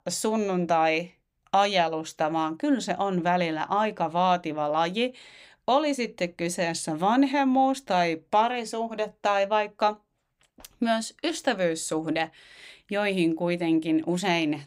sunnuntai ajelusta, vaan kyllä se on välillä aika vaativa laji. Oli sitten kyseessä vanhemmuus tai parisuhde tai vaikka myös ystävyyssuhde, joihin kuitenkin usein,